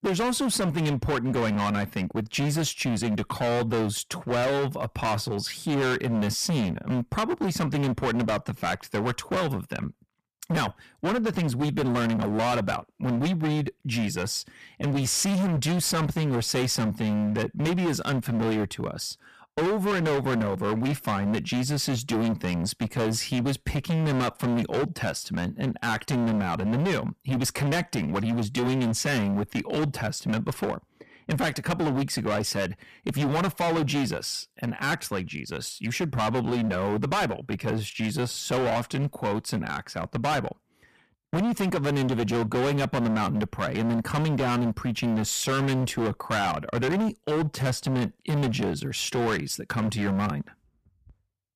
There's also something important going on, I think, with Jesus choosing to call those 12 apostles here in this scene, and probably something important about the fact there were 12 of them. Now, one of the things we've been learning a lot about when we read Jesus and we see him do something or say something that maybe is unfamiliar to us, over and over and over, we find that Jesus is doing things because he was picking them up from the Old Testament and acting them out in the new. He was connecting what he was doing and saying with the Old Testament before. In fact, a couple of weeks ago, I said, if you want to follow Jesus and act like Jesus, you should probably know the Bible because Jesus so often quotes and acts out the Bible. When you think of an individual going up on the mountain to pray and then coming down and preaching this sermon to a crowd, are there any Old Testament images or stories that come to your mind?